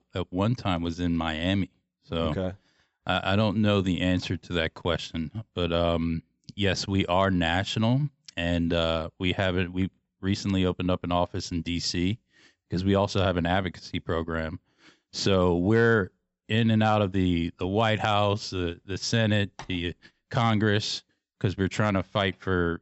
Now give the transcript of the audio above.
at one time was in Miami, so okay. I, I don't know the answer to that question. But um, yes, we are national and uh, we haven't we recently opened up an office in d.c. because we also have an advocacy program. so we're in and out of the, the white house, the, the senate, the congress, because we're trying to fight for